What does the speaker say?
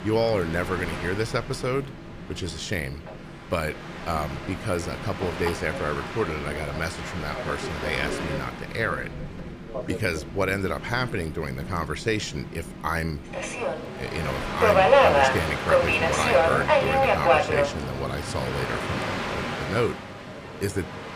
you all are never going to hear this episode which is a shame but um, because a couple of days after i recorded it i got a message from that person and they asked me not to air it because what ended up happening during the conversation if i'm you know if i'm understanding correctly from what i heard during the conversation and then what i saw later from the, the, the note is that